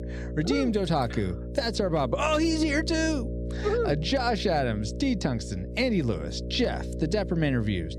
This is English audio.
Redeemed Woo. Otaku, that's our Bob. Oh, he's here too. uh, Josh Adams, D. Tungsten, Andy Lewis, Jeff, the Deprimane Reviews,